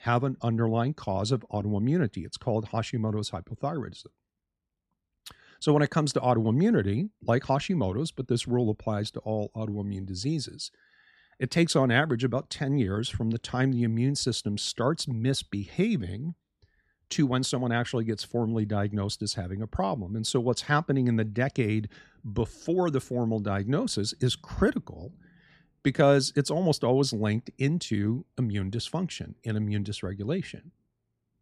have an underlying cause of autoimmunity. It's called Hashimoto's hypothyroidism. So, when it comes to autoimmunity, like Hashimoto's, but this rule applies to all autoimmune diseases, it takes on average about 10 years from the time the immune system starts misbehaving to when someone actually gets formally diagnosed as having a problem. And so, what's happening in the decade before the formal diagnosis is critical because it's almost always linked into immune dysfunction and immune dysregulation.